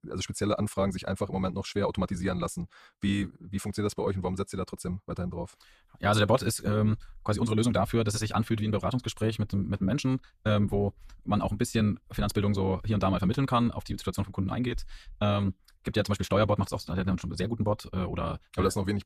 also spezielle Anfragen sich einfach im Moment noch schwer automatisieren lassen. Wie, wie funktioniert das bei euch und warum setzt ihr da trotzdem weiterhin drauf? Ja, also der Bot ist ähm, quasi unsere Lösung dafür, dass es sich anfühlt wie ein Beratungsgespräch mit, dem, mit einem Menschen, ähm, wo man auch ein bisschen Finanzbildung so hier und da mal vermitteln kann, auf die Situation vom Kunden eingeht. Ähm, Gibt ja zum Beispiel Steuerbot macht es auch hat ja schon einen sehr guten Bot oder da ist noch wenig